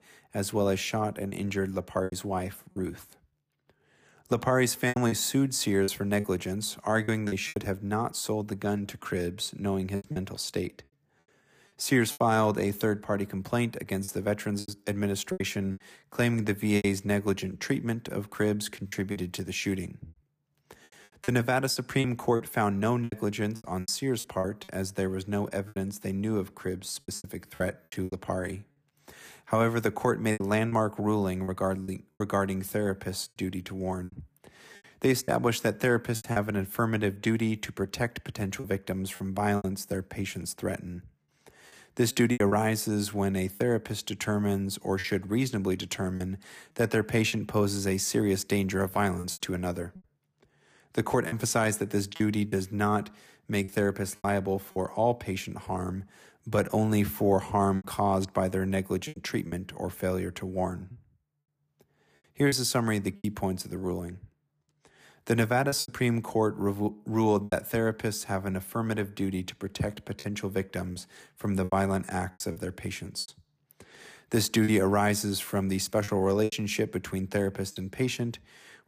as well as shot and injured LePari's wife, Ruth. LaPari's family sued Sears for negligence, arguing they should have not sold the gun to Cribbs, knowing his mental state. Sears filed a third-party complaint against the Veterans Administration claiming the VA's negligent treatment of Cribs contributed to the shooting. The Nevada Supreme Court found no negligence on Sears' part as there was no evidence they knew of Cribs' specific threat to Lapari. However, the court made a landmark ruling regarding therapist's duty to warn. They established that therapists have an affirmative duty to protect potential victims from violence their patients threaten. This duty arises when a therapist determines or should reasonably determine that their patient poses a serious danger of violence to another. The court emphasized that this duty does not make therapists liable for all patient harm, but only for harm caused by their negligent treatment or failure to warn. Here's a summary of the key points of the ruling. The Nevada Supreme Court ruled that therapists have an affirmative duty to protect potential victims from the violent acts of their patients. This duty arises from the special relationship between therapist and patient